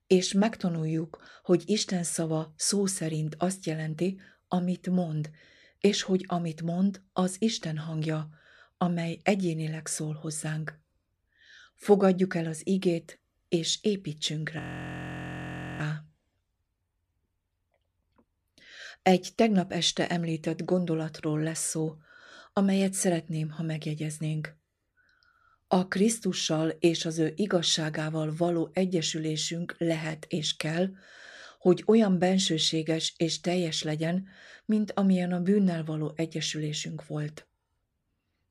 és megtanuljuk, hogy Isten szava szó szerint azt jelenti, amit mond, és hogy amit mond, az Isten hangja, amely egyénileg szól hozzánk. Fogadjuk el az igét, és építsünk rá. Egy tegnap este említett gondolatról lesz szó, amelyet szeretném, ha megjegyeznénk. A Krisztussal és az Ő igazságával való egyesülésünk lehet és kell, hogy olyan bensőséges és teljes legyen, mint amilyen a bűnnel való egyesülésünk volt.